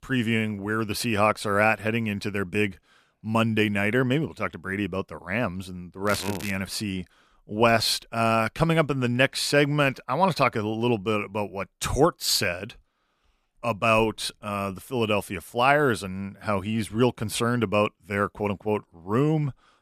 previewing where the Seahawks are at heading into their big Monday Nighter. Maybe we'll talk to Brady about the Rams and the rest oh. of the NFC West. Uh, coming up in the next segment, I want to talk a little bit about what Tort said. About uh, the Philadelphia Flyers and how he's real concerned about their quote unquote room,